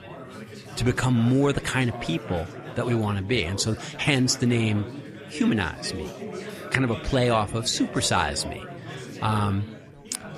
to become more the kind of people that we want to be? And so, hence the name "Humanize Me," kind of a play off of "Supersize Me." Um,